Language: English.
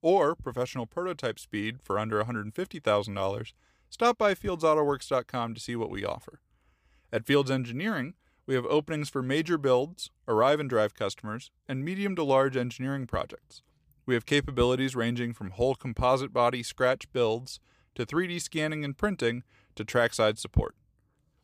or professional prototype speed for under $150,000, Stop by fieldsautoworks.com to see what we offer. At Fields Engineering, we have openings for major builds, arrive and drive customers, and medium to large engineering projects. We have capabilities ranging from whole composite body scratch builds to 3D scanning and printing to trackside support.